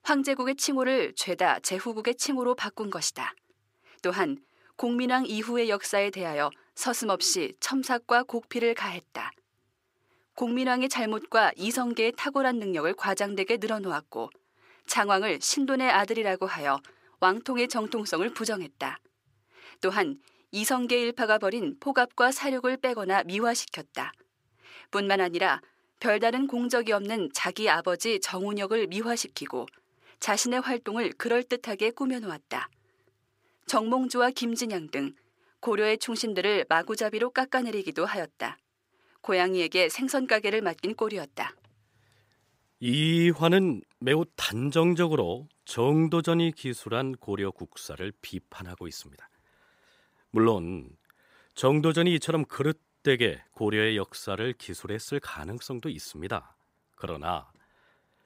황제국의 칭호를 죄다 제후국의 칭호로 바꾼 것이다. 또한 공민왕 이후의 역사에 대하여 서슴없이 첨삭과 곡필을 가했다. 공민왕의 잘못과 이성계의 탁월한 능력을 과장되게 늘어놓았고 장왕을 신돈의 아들이라고 하여 왕통의 정통성을 부정했다. 또한 이성계 일파가 벌인 포압과 사력을 빼거나 미화시켰다. 뿐만 아니라 별다른 공적이 없는 자기 아버지 정운혁을 미화시키고 자신의 활동을 그럴듯하게 꾸며놓았다 정몽주와 김진양 등 고려의 충신들을 마구잡이로 깎아내리기도 하였다 고양이에게 생선가게를 맡긴 꼴이었다 이화는 매우 단정적으로 정도전이 기술한 고려국사를 비판하고 있습니다 물론 정도전이 이처럼 그릇 되게 고려의 역사를 기술했을 가능성도 있습니다. 그러나